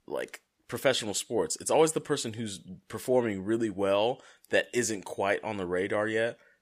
like professional sports, it's always the person who's performing really well that isn't quite on the radar yet.